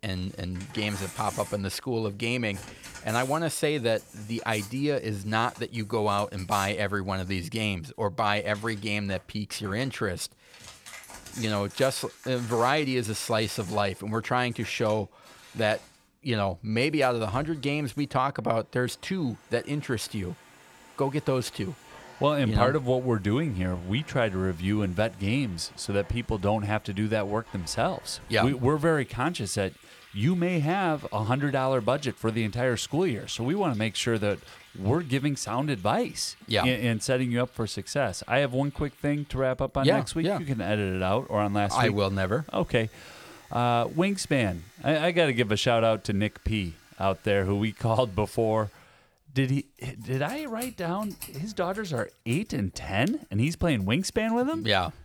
and and games that pop up in the school of gaming. And I want to say that the idea is not that you go out and buy every one of these games or buy every game that piques your interest. You know, just uh, variety is a slice of life, and we're trying to show that. You know, maybe out of the 100 games we talk about, there's two that interest you. Go get those two. Well, and you part know? of what we're doing here, we try to review and vet games so that people don't have to do that work themselves. Yeah. We, we're very conscious that you may have a $100 budget for the entire school year. So we want to make sure that we're giving sound advice and yeah. setting you up for success. I have one quick thing to wrap up on yeah, next week. Yeah. You can edit it out or on last week. I will never. Okay. Uh, wingspan. I, I got to give a shout out to Nick P out there who we called before. Did he? Did I write down his daughters are eight and ten, and he's playing wingspan with them? Yeah,